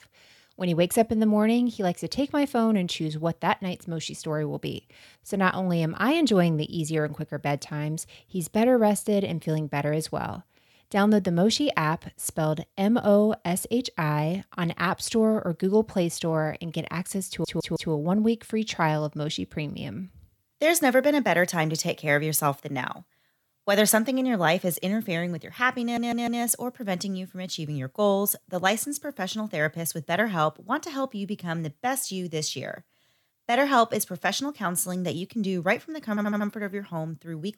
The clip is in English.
When he wakes up in the morning, he likes to take my phone and choose what that night's Moshi story will be. So, not only am I enjoying the easier and quicker bedtimes, he's better rested and feeling better as well. Download the Moshi app, spelled M O S H I, on App Store or Google Play Store and get access to a one week free trial of Moshi Premium. There's never been a better time to take care of yourself than now. Whether something in your life is interfering with your happiness or preventing you from achieving your goals, the licensed professional therapists with BetterHelp want to help you become the best you this year. BetterHelp is professional counseling that you can do right from the comfort of your home through